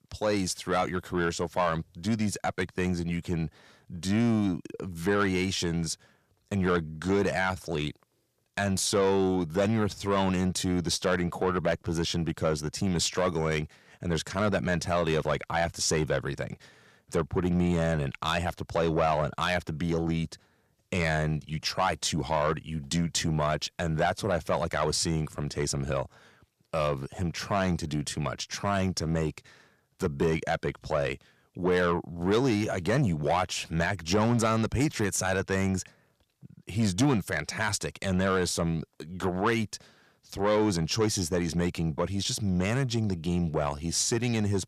plays throughout your career so far and do these epic things and you can do variations. And you're a good athlete. And so then you're thrown into the starting quarterback position because the team is struggling. And there's kind of that mentality of, like, I have to save everything. They're putting me in and I have to play well and I have to be elite. And you try too hard, you do too much. And that's what I felt like I was seeing from Taysom Hill of him trying to do too much, trying to make the big epic play. Where really, again, you watch Mac Jones on the Patriots side of things he's doing fantastic and there is some great throws and choices that he's making but he's just managing the game well he's sitting in his